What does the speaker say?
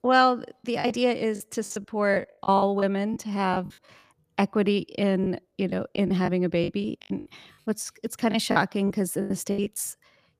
Well, the idea is to support all women to have equity in, you know, in having a baby. And what's it's kind of shocking because in the states,